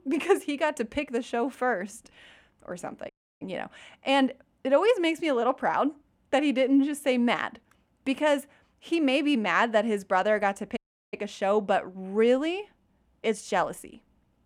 because he got to pick the show first or something, you know. And it always makes me a little proud that he didn't just say mad. Because he may be mad that his brother got to pick a show, but really it's jealousy